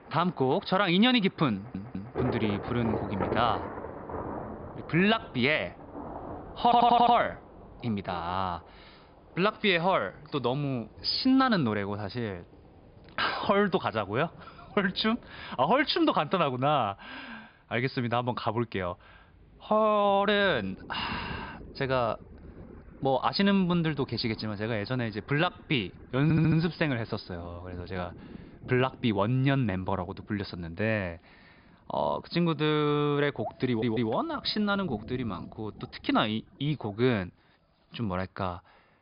다음 곡, 저랑 인연이 깊은 분들이 부른 곡입니다. 우리 블락비의 헐입니다. 블락비의 헐, 또 너무 신나는 노래고, 사실. 헐도 가자고요? 헐 춤? 아헐 춤도 간단하구나. 알겠습니다. 한번 가볼게요. 헐은 아 제가 뭐 아시는 분들도 계시겠지만 제가 예전에 이제 블락비 연습생을 했었어요. 그래서 제가 블락비 원년 멤버라고도 불렸었는데 어그 친구들의 곡들이 워낙 신나는 곡들이 많고 또 특히나 이, 이 곡은 좀 뭐랄까